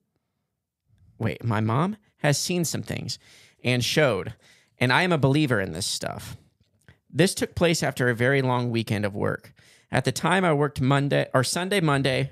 Wait, my mom has seen some things and showed. And I am a believer in this stuff. This took place after a very long weekend of work. At the time, I worked Monday or Sunday, Monday,